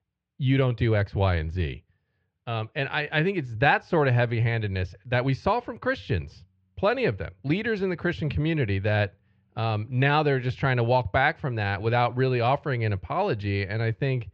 you don't do X, Y, and Z. Um, and I, I think it's that sort of heavy-handedness that we saw from Christians. Plenty of them, leaders in the Christian community that. Um, now they're just trying to walk back from that without really offering an apology and i think